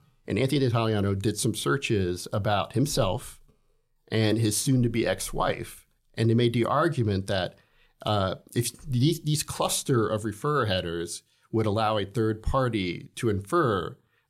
and Anthony Italiano did some searches about himself and his soon-to-be ex-wife, and they made the argument that uh, if these, these cluster of referrer headers would allow a third party to infer